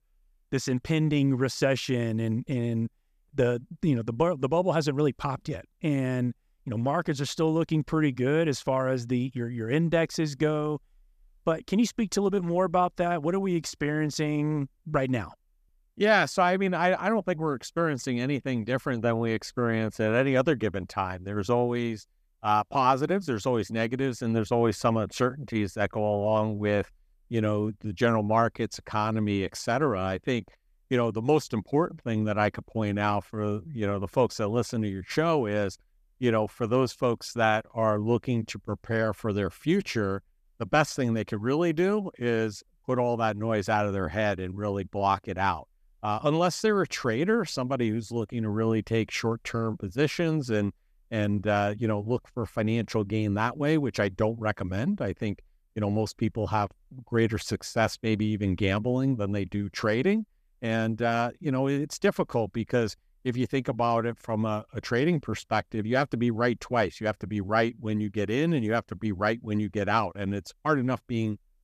this impending recession and and the you know the bu- the bubble hasn't really popped yet and you know markets are still looking pretty good as far as the your, your indexes go, but can you speak to a little bit more about that? What are we experiencing right now? Yeah, so I mean, I I don't think we're experiencing anything different than we experience at any other given time. There's always uh, positives, there's always negatives, and there's always some uncertainties that go along with. You know, the general markets, economy, et cetera. I think, you know, the most important thing that I could point out for, you know, the folks that listen to your show is, you know, for those folks that are looking to prepare for their future, the best thing they could really do is put all that noise out of their head and really block it out. Uh, unless they're a trader, somebody who's looking to really take short term positions and, and, uh, you know, look for financial gain that way, which I don't recommend. I think, you know, most people have greater success, maybe even gambling, than they do trading. And uh, you know, it's difficult because if you think about it from a, a trading perspective, you have to be right twice. You have to be right when you get in, and you have to be right when you get out. And it's hard enough being